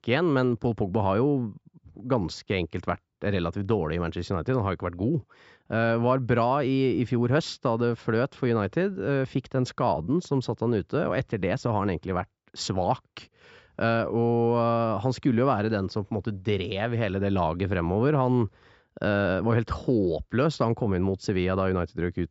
igjen. Men Paul Pogba har jo ganske enkelt vært relativt dårlig i Manchester United, Han har jo ikke vært god. Uh, var bra i, i fjor høst, da det fløt for United. Uh, fikk den skaden som satt han ute, og etter det så har han egentlig vært svak. Uh, og uh, han skulle jo være den som på en måte drev hele det laget fremover. Han uh, var helt håpløs da han kom inn mot Sevilla, da United røk